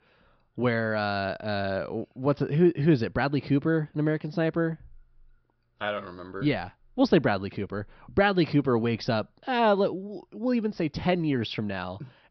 where, uh, uh, what's it? Who, who is it? Bradley Cooper, an American sniper? I don't remember. Yeah. We'll say Bradley Cooper. Bradley Cooper wakes up, uh, we'll even say 10 years from now